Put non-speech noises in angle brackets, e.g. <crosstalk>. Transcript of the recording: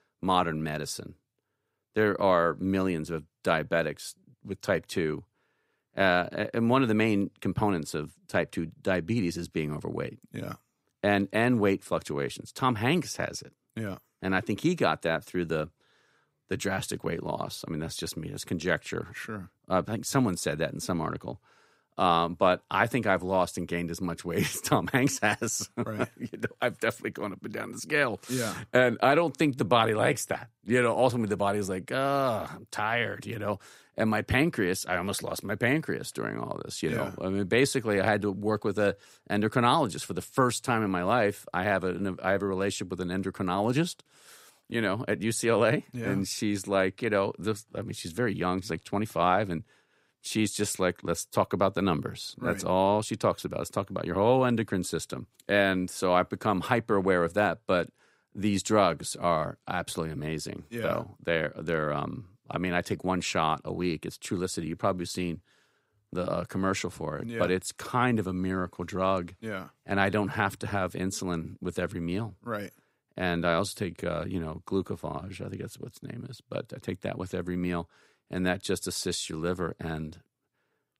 modern medicine. There are millions of diabetics with type two. Uh, and one of the main components of type two diabetes is being overweight. Yeah, and and weight fluctuations. Tom Hanks has it. Yeah, and I think he got that through the the drastic weight loss. I mean, that's just me It's conjecture. Sure, uh, I think someone said that in some article. Um, but I think I've lost and gained as much weight as Tom Hanks has <laughs> right <laughs> you know, I've definitely gone up and down the scale yeah and I don't think the body likes that you know ultimately the body's like ah, oh, I'm tired you know and my pancreas I almost lost my pancreas during all this you yeah. know I mean basically I had to work with a endocrinologist for the first time in my life I have a, I have a relationship with an endocrinologist you know at Ucla yeah. and she's like you know this, I mean she's very young she's like 25 and she 's just like let 's talk about the numbers right. that 's all she talks about let 's talk about your whole endocrine system, and so i've become hyper aware of that, but these drugs are absolutely amazing yeah. they're they're um i mean I take one shot a week it 's trulicity you 've probably seen the uh, commercial for it, yeah. but it 's kind of a miracle drug yeah, and i don 't have to have insulin with every meal right, and I also take uh, you know glucophage i think that 's what its name is, but I take that with every meal. And that just assists your liver. And